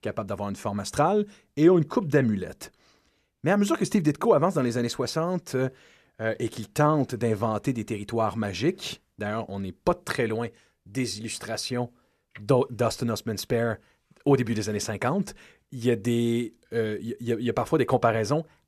capable d'avoir une forme astrale, et a une coupe d'amulettes. Mais à mesure que Steve Ditko avance dans les années 60 euh, et qu'il tente d'inventer des territoires magiques, d'ailleurs, on n'est pas très loin des illustrations d'Austin Osman Spare au début des années 50, il y, a des, euh, il, y a, il y a parfois des comparaisons